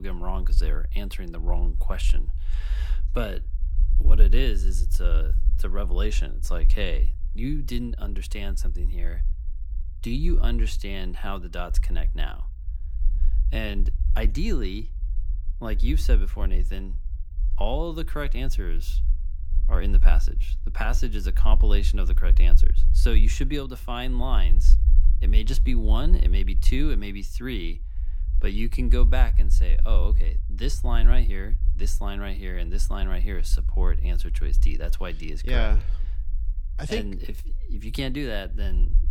get them wrong because they're answering the wrong question, but what it is is it's a it's a revelation it's like hey you didn't understand something here do you understand how the dots connect now and ideally like you've said before Nathan all the correct answers are in the passage the passage is a compilation of the correct answers so you should be able to find lines it may just be one it may be two it may be three but you can go back and say, "Oh, okay, this line right here, this line right here, and this line right here is support." Answer choice D. That's why D is correct. Yeah, I think, and if, if you can't do that, then